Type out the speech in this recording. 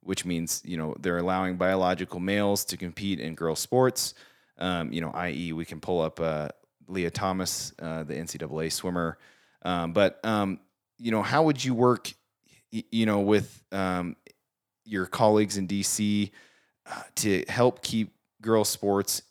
which means, you know, they're allowing biological males to compete in girls' sports. Um, you know, I.e., we can pull up uh, Leah Thomas, uh, the NCAA swimmer. Um, but um, you know, how would you work, you, you know, with um, your colleagues in DC uh, to help keep girls' sports,